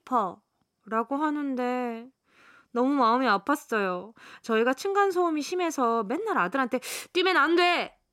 라고 하는데... 너무 마음이 아팠어요. 저희가 층간소음이 심해서 맨날 아들한테, 뛰면 안 돼!